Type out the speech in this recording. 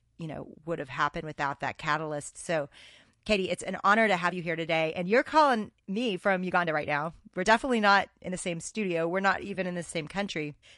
you know, would have happened without that catalyst. So, Katie, it's an honor to have you here today. And you're calling me from Uganda right now. We're definitely not in the same studio. We're not even in the same country.